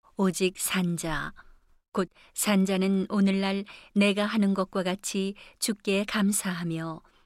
"오직 산 자, 곧산 자는 오늘날 내가 하는 것과 같이 죽게 감사하며